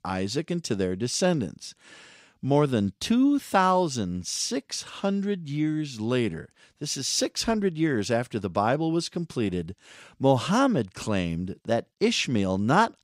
Isaac and to their descendants. More than 2,600 years later, this is 600 years after the Bible was completed, Muhammad claimed that Ishmael, not